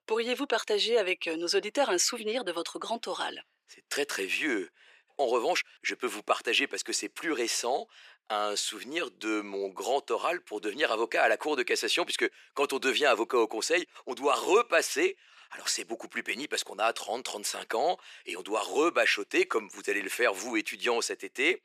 pourriez-vous partager avec nos auditeurs un souvenir de votre grand oral C'est très très vieux. En revanche, je peux vous partager, parce que c'est plus récent, un souvenir de mon grand oral pour devenir avocat à la Cour de cassation, puisque quand on devient avocat au Conseil, on doit repasser... Alors c'est beaucoup plus pénible parce qu'on a 30, 35 ans et on doit rebachoter comme vous allez le faire vous étudiants cet été.